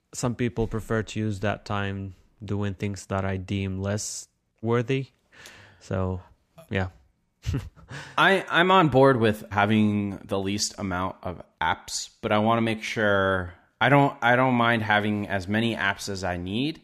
some people prefer to use that time doing things that i deem less worthy so yeah i i'm on board with having the least amount of apps but i want to make sure i don't i don't mind having as many apps as i need